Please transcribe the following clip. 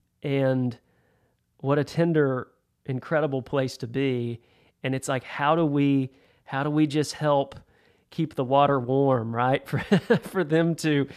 and what a tender incredible place to be and it's like how do we how do we just help keep the water warm right for, for them to